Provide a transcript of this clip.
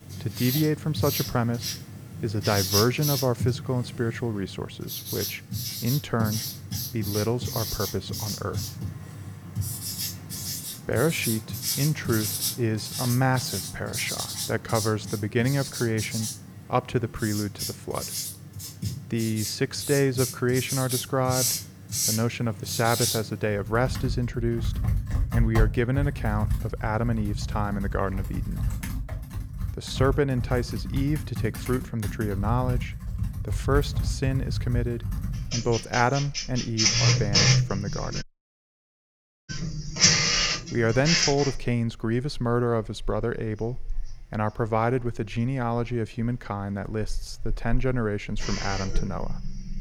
To deviate from such a premise is a diversion of our physical and spiritual resources, which, in turn, belittles our purpose on earth. Bereshit, in truth, is a massive parasha that covers the beginning of creation up to the prelude to the flood. The six days of creation are described. The notion of the Sabbath as a day of rest is introduced, and we are given an account of Adam and Eve's time in the Garden of Eden. The serpent entices Eve to take fruit from the tree of knowledge, the first sin is committed, and both Adam and Eve are banished from the garden. We are then told of Cain's grievous murder of his brother Abel, and are provided with a genealogy of humankind that lists the ten generations from Adam to Noah.